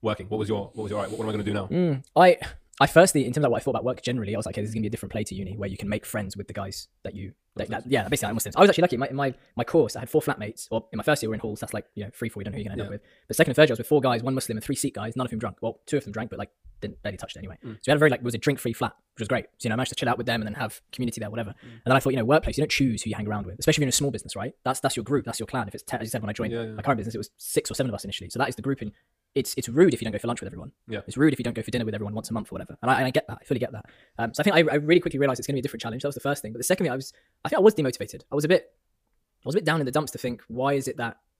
working what was your what was your all right what, what am i going to do now mm, i i firstly in terms of what i thought about work generally i was like okay this is gonna be a different play to uni where you can make friends with the guys that you I'm that, that yeah basically i almost muslims so i was actually lucky my in my my course, I had four flatmates, or in my first year we were in halls, so that's like, you know, free four, you don't know who you're gonna end yeah. up with. But second and third year, I was with four guys, one Muslim and three Sikh guys, none of whom drunk. Well, two of them drank, but like didn't, barely touch it anyway. Mm. So we had a very like, it was a drink-free flat, which was great. So, you know, I managed to chill out with them and then have community there, whatever. Yeah. And then I thought, you know, workplace, you don't choose who you hang around with, especially if you're in a small business, right? That's that's your group. That's your clan. If it's ten as you said, when I joined yeah, yeah, my current business, it was six or seven of us initially. So that is the grouping it's it's rude if you don't go for lunch with everyone. Yeah. It's rude if you don't go for dinner with everyone once a month or whatever. And I I, and I get that. I fully get that. Um so I think I I really quickly realized it's going to be a different challenge. That was the first thing. But the second thing I was I think I was demotivated. I was a bit I was a bit down in the dumps to think, why is it that